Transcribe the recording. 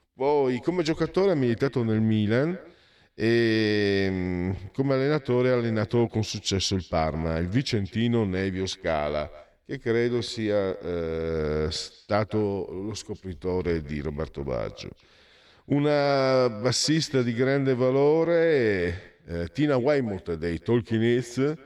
Poi come giocatore ha militato nel Milan e come allenatore ha allenato con successo il Parma, il Vicentino Nevio Scala, che credo sia eh, stato lo scopritore di Roberto Baggio. Una bassista di grande valore, eh, Tina Weymouth dei Talking Heads,